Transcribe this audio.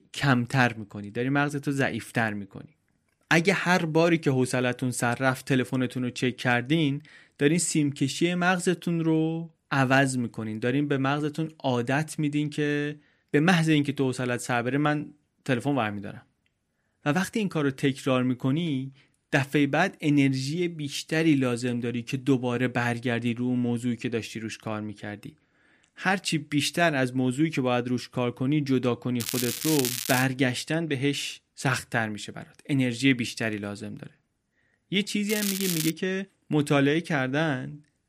کمتر میکنی داری مغزت رو ضعیفتر میکنی اگه هر باری که حوصلتون سر رفت تلفنتون رو چک کردین دارین سیمکشی مغزتون رو عوض میکنین دارین به مغزتون عادت میدین که به محض اینکه تو حوصلت من تلفن برمیدارم و وقتی این کار رو تکرار میکنی دفعه بعد انرژی بیشتری لازم داری که دوباره برگردی رو موضوعی که داشتی روش کار میکردی هر چی بیشتر از موضوعی که باید روش کار کنی جدا کنی خودت رو برگشتن بهش سختتر میشه برات انرژی بیشتری لازم داره یه چیزی هم میگه میگه که مطالعه کردن